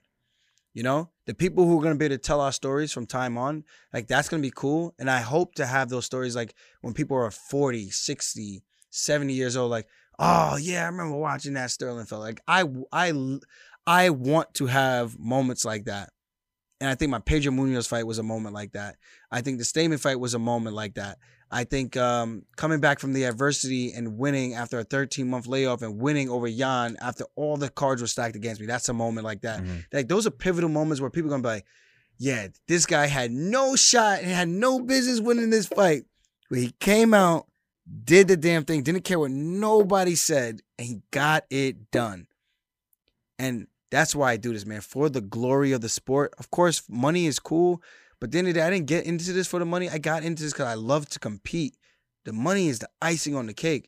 you know the people who are going to be able to tell our stories from time on like that's going to be cool and i hope to have those stories like when people are 40 60 70 years old like oh yeah i remember watching that sterling film like i i i want to have moments like that and I think my Pedro Munoz fight was a moment like that. I think the statement fight was a moment like that. I think um, coming back from the adversity and winning after a 13-month layoff and winning over Yan after all the cards were stacked against me. That's a moment like that. Mm-hmm. Like those are pivotal moments where people are gonna be like, yeah, this guy had no shot and had no business winning this fight. But he came out, did the damn thing, didn't care what nobody said, and he got it done. And that's why I do this, man, for the glory of the sport. Of course, money is cool, but then the day, I didn't get into this for the money. I got into this because I love to compete. The money is the icing on the